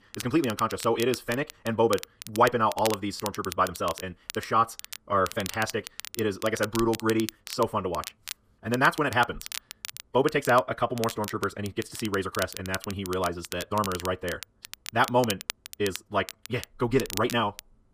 is completely unconscious. So it is Fennec and Boba wiping out all of these stormtroopers by themselves, and the shots are fantastic. It is, like I said, brutal, gritty, so fun to watch. And then that's when it happens. Boba takes out a couple more stormtroopers, and he gets to see Razor Crest, and that's when he realizes that the armor is right there. That moment is like, yeah, go get it right now,